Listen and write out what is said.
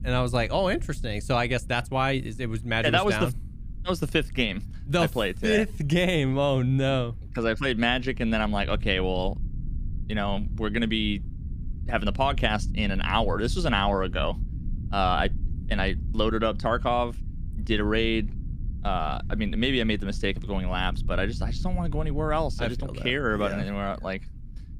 and I was like, "Oh, interesting." So I guess that's why it was magic. Yeah, that was, was down. F- that was the fifth game. The I played fifth today. game. Oh no! Because I played Magic, and then I'm like, "Okay, well, you know, we're gonna be having the podcast in an hour." This was an hour ago. Uh, I and I loaded up Tarkov, did a raid. Uh, I mean, maybe I made the mistake of going labs, but I just I just don't want to go anywhere else. I, I just don't that. care about yeah. anywhere. Like,